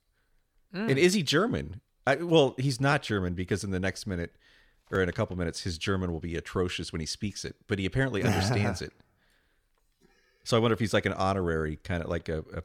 Mm. And is he German? I, well, he's not German because in the next minute or in a couple of minutes, his German will be atrocious when he speaks it. But he apparently understands it. So I wonder if he's like an honorary kind of like a, a